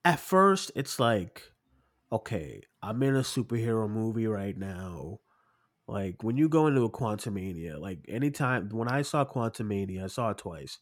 at first, it's like, okay, I'm in a superhero movie right now. Like when you go into a Quantumania, like anytime, when I saw Quantumania, I saw it twice.